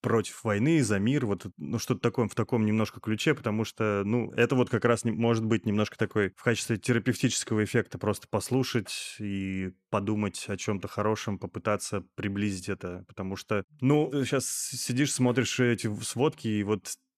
против войны, за мир, вот ну, что-то такое в таком немножко ключе, потому что, ну, это вот как раз может быть немножко такой в качестве терапевтического эффекта просто послушать и подумать о чем-то хорошем, попытаться приблизить это, потому что, ну, сейчас сидишь, смотришь эти сводки, и вот